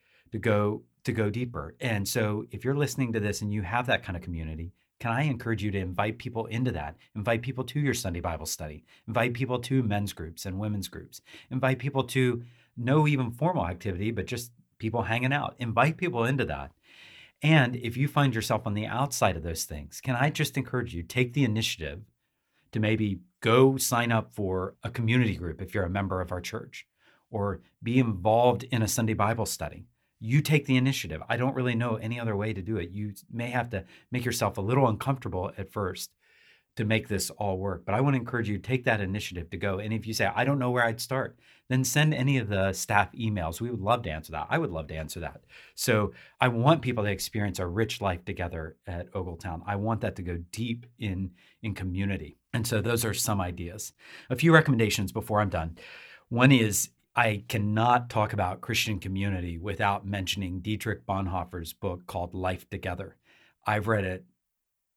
to go, to go deeper. And so if you're listening to this and you have that kind of community, can i encourage you to invite people into that invite people to your sunday bible study invite people to men's groups and women's groups invite people to no even formal activity but just people hanging out invite people into that and if you find yourself on the outside of those things can i just encourage you take the initiative to maybe go sign up for a community group if you're a member of our church or be involved in a sunday bible study you take the initiative. I don't really know any other way to do it. You may have to make yourself a little uncomfortable at first to make this all work. But I want to encourage you to take that initiative to go. And if you say I don't know where I'd start, then send any of the staff emails. We would love to answer that. I would love to answer that. So I want people to experience a rich life together at Ogletown. I want that to go deep in in community. And so those are some ideas. A few recommendations before I'm done. One is. I cannot talk about Christian community without mentioning Dietrich Bonhoeffer's book called Life Together. I've read it